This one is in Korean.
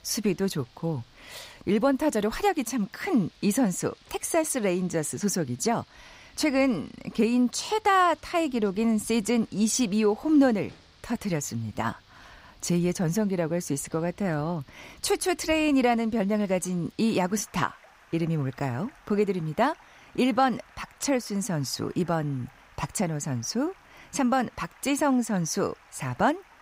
수비도 좋고 1번 타자로 화력이 참큰이 선수 텍사스 레인저스 소속이죠. 최근 개인 최다 타의 기록인 시즌 22호 홈런을 터뜨렸습니다. 제2의 전성기라고 할수 있을 것 같아요. 초초 트레인이라는 별명을 가진 이 야구스타 이름이 뭘까요? 보게 드립니다. 1번 박철순 선수, 2번 박찬호 선수, 3번 박지성 선수, 4번